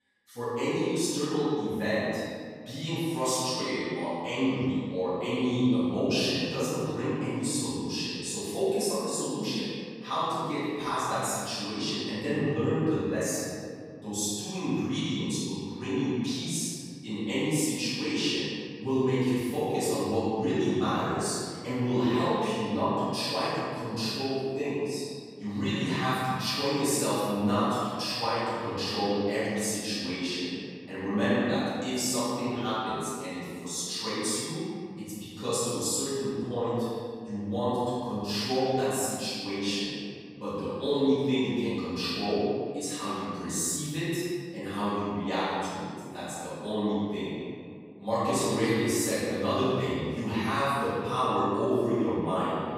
for any external event being frustrated or angry or any emotion doesn't bring any solution so focus on the solution how to get past that situation and then learn the lesson those two ingredients will bring you peace in any situation Will make you focus on what really matters and will help you not to try to control things. You really have to train yourself not to try to control every situation. And remember that if something happens and it frustrates you, it's because to a certain point you want to control that situation. But the only thing you can control is how you perceive it and how you react to it. That's the only thing. Marcus Aurelius said another thing, you have the power over your mind,